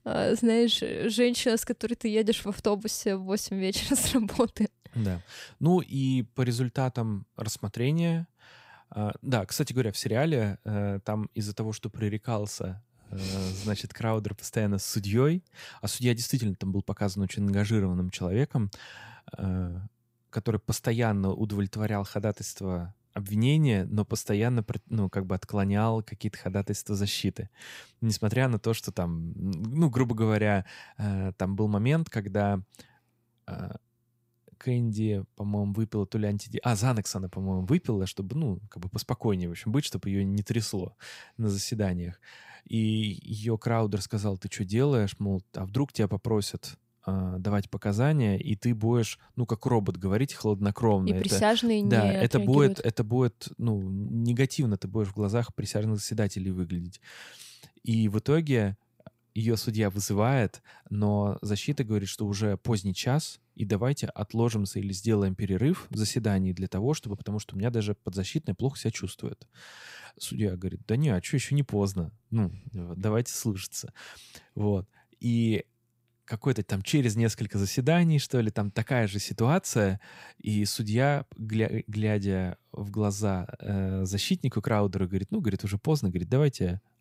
э, знаешь, женщина, с которой ты едешь в автобусе в 8 вечера с работы. Да. Ну, и по результатам рассмотрения, э, да, кстати говоря, в сериале: э, там из-за того, что пререкался значит, Краудер постоянно с судьей, а судья действительно там был показан очень ангажированным человеком, который постоянно удовлетворял ходатайство обвинения, но постоянно ну, как бы отклонял какие-то ходатайства защиты. Несмотря на то, что там, ну, грубо говоря, там был момент, когда Кэнди, по-моему, выпила то ли антиди А, Занекс она, по-моему, выпила, чтобы, ну, как бы поспокойнее, в общем, быть, чтобы ее не трясло на заседаниях. И ее краудер сказал, ты что делаешь? Мол, а вдруг тебя попросят а, давать показания, и ты будешь, ну, как робот, говорить хладнокровно. И присяжные это, не Да, это будет, это будет, ну, негативно. Ты будешь в глазах присяжных заседателей выглядеть. И в итоге... Ее судья вызывает, но защита говорит, что уже поздний час и давайте отложимся или сделаем перерыв в заседании для того, чтобы, потому что у меня даже подзащитный плохо себя чувствует. Судья говорит: да не, а что еще не поздно? Ну, давайте слышится. Вот и какой-то там через несколько заседаний что ли там такая же ситуация и судья гля- глядя в глаза э- защитнику Краудера говорит: ну, говорит уже поздно, говорит давайте